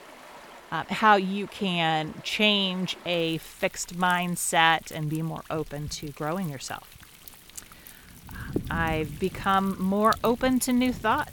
uh, how you can change a fixed mindset and be more open to growing yourself I've become more open to new